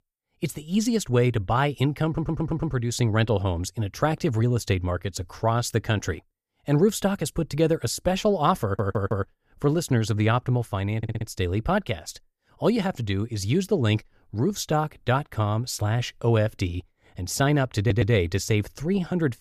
it's the easiest way to buy income-producing rental homes in attractive real estate markets across the country and Roofstock has put together a special offer for listeners of the optimal Finance daily podcast. All you have to do is use the link roofstock.com/ofd and sign up today to save